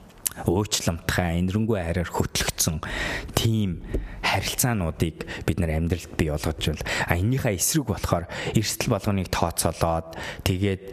өөчлөлтмтхэн, нэрнгүү хайраар хөтлөгдсөн тим харилцаануудыг бид нар амьдралд бий болгож бол а эннийхээ эсрэг болохоор эрсэл болгоныг тооцоолоод тэгээд